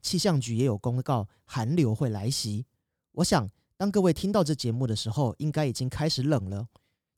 气象局也有公告寒流会来袭。我想，当各位听到这节目的时候，应该已经开始冷了